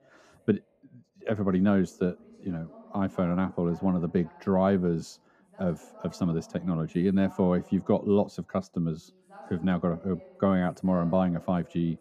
But everybody knows that, you know, iPhone and Apple is one of the big drivers of, of some of this technology. And therefore, if you've got lots of customers who've now got who are going out tomorrow and buying a 5G